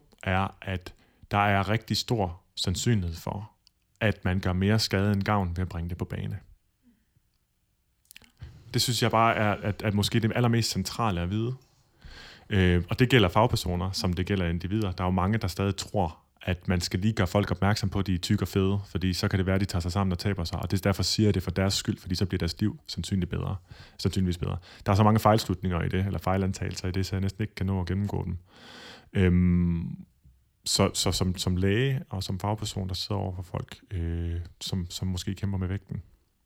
er, at der er rigtig stor sandsynlighed for, at man gør mere skade end gavn ved at bringe det på bane. Det synes jeg bare er, at, at måske det allermest centrale at vide. Og det gælder fagpersoner, som det gælder individer. Der er jo mange, der stadig tror at man skal lige gøre folk opmærksom på, at de er tykke og fede, fordi så kan det være, at de tager sig sammen og taber sig, og det er derfor siger jeg det for deres skyld, fordi så bliver deres liv sindsynlig bedre, sandsynligvis bedre. Der er så mange fejlslutninger i det, eller fejlantagelser i det, så jeg næsten ikke kan nå at gennemgå dem. Øhm, så, så som, som, læge og som fagperson, der sidder over for folk, øh, som, som, måske kæmper med vægten,